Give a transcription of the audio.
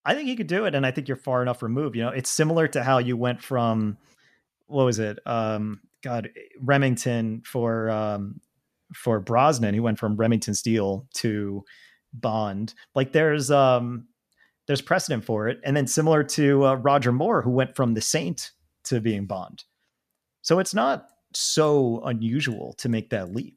I think he could do it and I think you're far enough removed, you know. It's similar to how you went from what was it? Um God, Remington for um for Brosnan who went from Remington Steel to Bond. Like there's um there's precedent for it and then similar to uh, Roger Moore who went from the Saint to being Bond. So it's not so unusual to make that